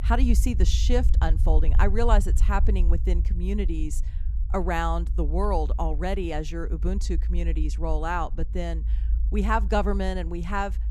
How do you see the shift unfolding? I realize it's happening within communities around the world already as your Ubuntu communities roll out, but then we have government and we have